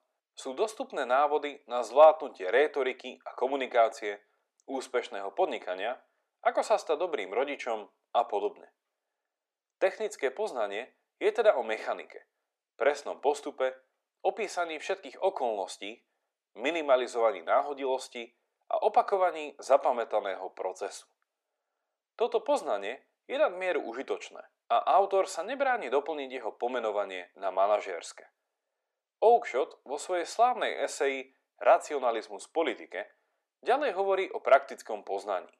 Sú dostupné návody na zvládnutie rétoriky a komunikácie, úspešného podnikania, ako sa stať dobrým rodičom a podobne. Technické poznanie je teda o mechanike, presnom postupe, opísaní všetkých okolností, minimalizovaní náhodilosti a opakovaní zapamätaného procesu. Toto poznanie je nad mieru užitočné a autor sa nebráni doplniť jeho pomenovanie na manažérske. Oakshot vo svojej slávnej eseji Racionalizmus politike ďalej hovorí o praktickom poznaní.